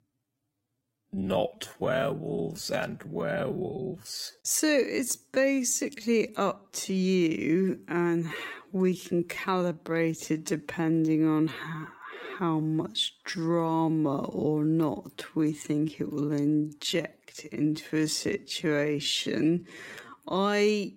not werewolves and werewolves so it's basically up to you and we can calibrate it depending on h- how much drama or not we think it will inject into a situation i,